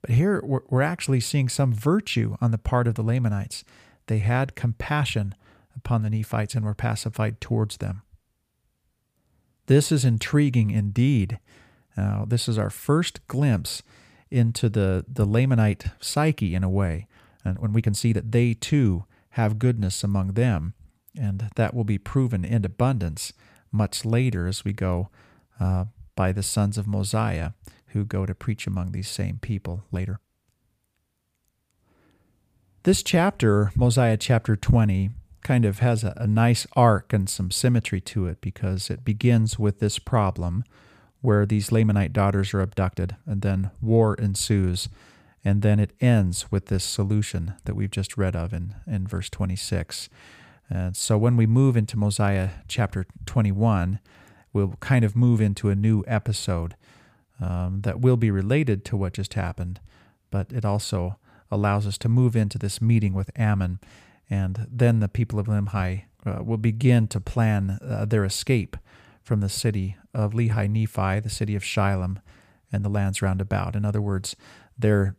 But here we're actually seeing some virtue on the part of the Lamanites. They had compassion upon the Nephites and were pacified towards them. This is intriguing indeed. Now, this is our first glimpse into the, the Lamanite psyche, in a way, and when we can see that they too have goodness among them, and that will be proven in abundance much later as we go. Uh, By the sons of Mosiah who go to preach among these same people later. This chapter, Mosiah chapter 20, kind of has a nice arc and some symmetry to it because it begins with this problem where these Lamanite daughters are abducted and then war ensues and then it ends with this solution that we've just read of in in verse 26. And so when we move into Mosiah chapter 21, we'll kind of move into a new episode um, that will be related to what just happened but it also allows us to move into this meeting with ammon and then the people of limhi uh, will begin to plan uh, their escape from the city of lehi nephi the city of shilom and the lands round about in other words their